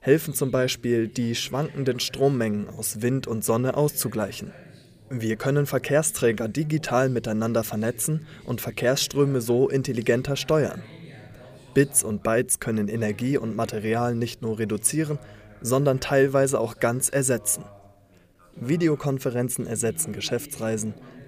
helfen zum Beispiel, die schwankenden Strommengen aus Wind und Sonne auszugleichen. Wir können Verkehrsträger digital miteinander vernetzen und Verkehrsströme so intelligenter steuern. Bits und Bytes können Energie und Material nicht nur reduzieren, sondern teilweise auch ganz ersetzen. Videokonferenzen ersetzen Geschäftsreisen,